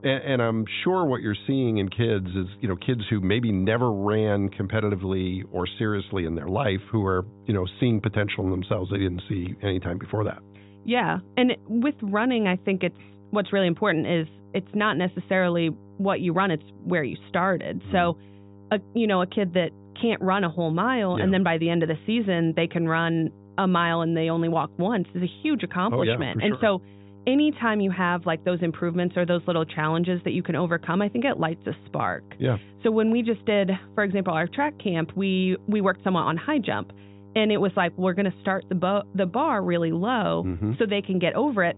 and, and i'm sure what you're seeing in kids is you know kids who maybe never ran competitively or seriously in their life who are you know seeing potential in themselves they didn't see any time before that yeah and with running i think it's what's really important is it's not necessarily what you run it's where you started mm-hmm. so a, you know a kid that can't run a whole mile yeah. and then by the end of the season they can run a mile and they only walk once is a huge accomplishment oh, yeah, for and sure. so anytime you have like those improvements or those little challenges that you can overcome I think it lights a spark yeah so when we just did for example our track camp we we worked somewhat on high jump and it was like we're gonna start the bo- the bar really low mm-hmm. so they can get over it